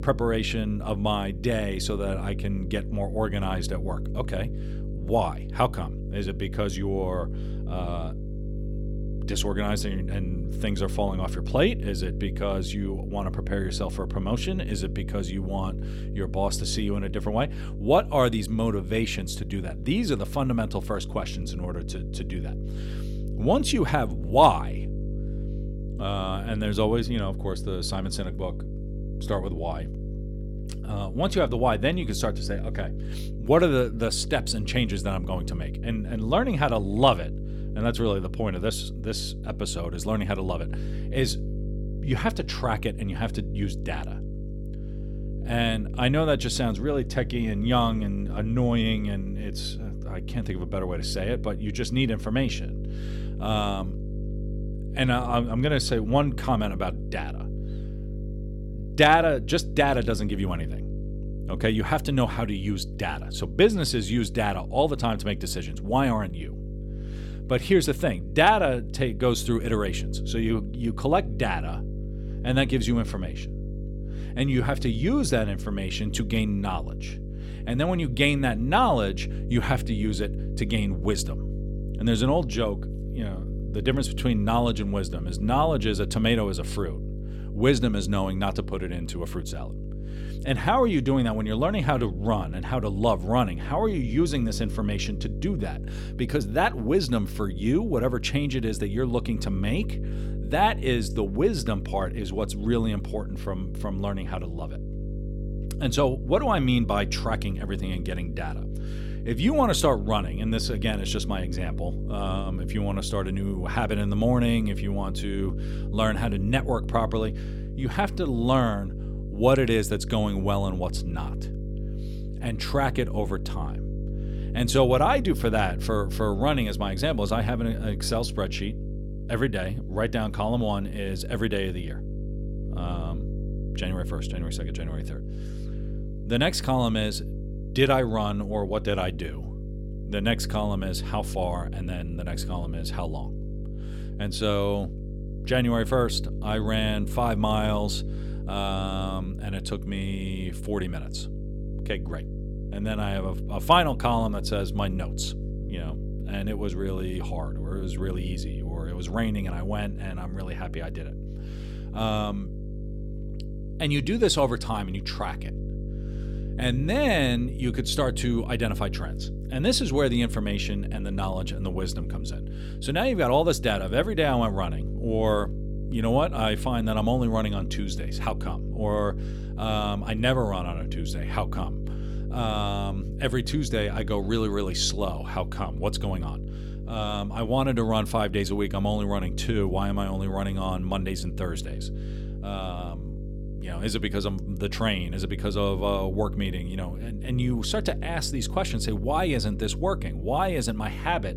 preparation of my day so that I can get more organized at work. Okay. Why? How come? Is it because you're uh, disorganized and, and things are falling off your plate? Is it because you want to prepare yourself for a promotion? Is it because you want your boss to see you in a different way? What are these motivations to do that? These are the fundamental first questions in order to, to do that. Once you have why, uh, and there's always, you know, of course, the Simon Sinek book. Start with why. Uh, once you have the why, then you can start to say, okay, what are the the steps and changes that I'm going to make? And and learning how to love it, and that's really the point of this this episode is learning how to love it. Is you have to track it and you have to use data. And I know that just sounds really techie and young and annoying, and it's I can't think of a better way to say it. But you just need information. Um, and I'm going to say one comment about data. Data, just data, doesn't give you anything. Okay, you have to know how to use data. So businesses use data all the time to make decisions. Why aren't you? But here's the thing: data take, goes through iterations. So you you collect data, and that gives you information, and you have to use that information to gain knowledge. And then when you gain that knowledge, you have to use it to gain wisdom. And there's an old joke you know the difference between knowledge and wisdom is knowledge is a tomato is a fruit wisdom is knowing not to put it into a fruit salad and how are you doing that when you're learning how to run and how to love running how are you using this information to do that because that wisdom for you whatever change it is that you're looking to make that is the wisdom part is what's really important from from learning how to love it and so what do i mean by tracking everything and getting data if you want to start running, and this again is just my example, um, if you want to start a new habit in the morning, if you want to learn how to network properly, you have to learn what it is that's going well and what's not, and track it over time. And so, what I do for that, for for running, as my example, is I have an Excel spreadsheet. Every day, write down column one is every day of the year, um, January first, January second, January third. The next column is. Did I run or what did I do? The next column is how far, and then the next column is how long. And so, January 1st, I ran five miles um, and it took me 40 minutes. Okay, great. And then I have a, a final column that says my notes, you know, and it was really hard or it was really easy or it was raining and I went and I'm really happy I did it. Um, and you do this over time and you track it. And then you could start to identify trends. And this is where the information and the knowledge and the wisdom comes in. So now you've got all this data of every day I went running or, you know what, I find that I'm only running on Tuesdays. How come? Or um, I never run on a Tuesday. How come? Um, every Tuesday, I go really, really slow. How come? What's going on? Um, I wanted to run five days a week. I'm only running two. Why am I only running on Mondays and Thursdays? Um you know is it because of the train is it because of a work meeting you know and, and you start to ask these questions say why isn't this working why isn't my habit